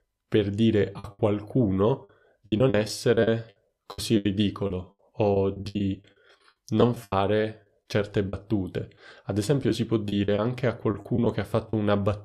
per dire a qualcuno di non essere così ridicolo o di non fare certe battute. Ad esempio si può dire anche a qualcuno che ha fatto una